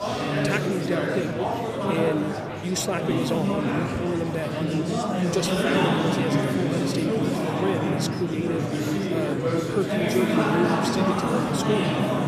attacking downhill and you slapping his arm and you pulling him down and you just fouling him as he has a full head of steam going to the rim and his creative, uh herky jerky moves to get to the rim and score.